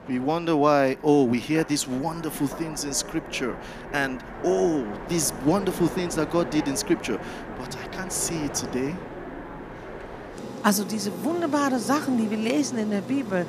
we wonder why oh we hear these wonderful things in scripture and oh these wonderful things that god did in scripture but i can't see it today also diese wunderbare sachen die wir lesen in der bibel